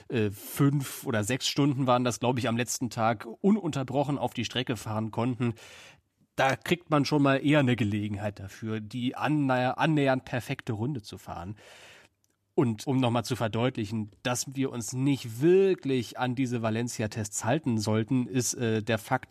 fünf oder sechs Stunden waren das, glaube ich, am letzten Tag ununterbrochen auf die Strecke fahren konnten. Da kriegt man schon mal eher eine Gelegenheit dafür, die annähernd perfekte Runde zu fahren. Und um nochmal zu verdeutlichen, dass wir uns nicht wirklich an diese Valencia-Tests halten sollten, ist äh, der